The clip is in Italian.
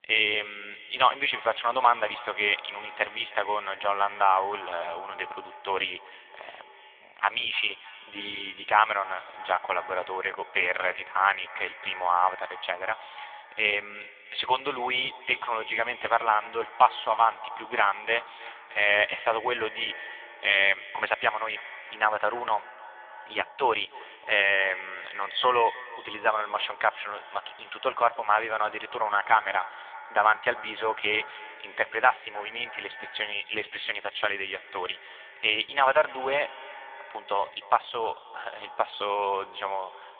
E no, invece vi faccio una domanda visto che in un'intervista con John Landau, uno dei produttori eh, amici di, di Cameron, già collaboratore per Titanic, il primo Avatar, eccetera secondo lui, tecnologicamente parlando, il passo avanti più grande è stato quello di, come sappiamo noi, in Avatar 1 gli attori non solo utilizzavano il motion capture in tutto il corpo ma avevano addirittura una camera davanti al viso che interpretasse i movimenti e le, le espressioni facciali degli attori e in Avatar 2, appunto, il passo, il passo diciamo...